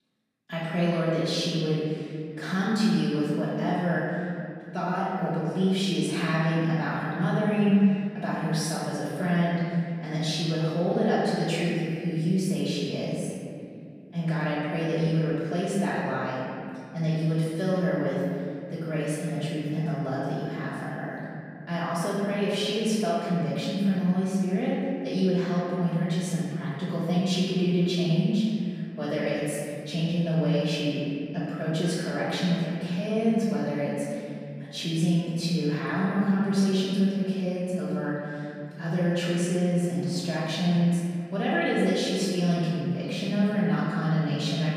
I pray, Lord, that she would come to you with whatever thought or belief she is having about her mothering, about herself as a friend, and that she would hold it up to the truth of who you say she is. And God, I pray that you would replace that lie. And that you would fill her with the grace and the truth and the love that you have for her. I also pray if she has felt conviction from the Holy Spirit, that you would help point her to some practical things she could do to change, whether it's changing the way she approaches correction with her kids, whether it's choosing to have more conversations with her kids over other choices and distractions whatever it is that she's feeling conviction over and not condemnation i